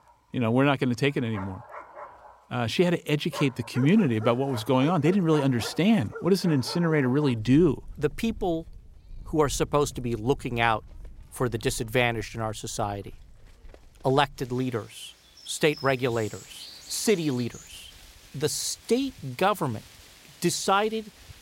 you know we're not going to take it anymore uh, she had to educate the community about what was going on they didn't really understand what does an incinerator really do the people who are supposed to be looking out for the disadvantaged in our society elected leaders state regulators city leaders the state government decided